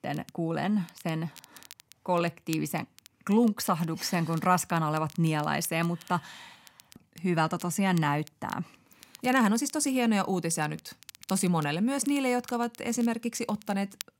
kuulen sen kollektiivisen klunksahduksen, kun raskaana olevat nielaisee, mutta hyvältä tosiaan näyttää. Ja on siis tosi hienoja uutisia nyt tosi monelle. Myös niille, jotka ovat esimerkiksi ottaneet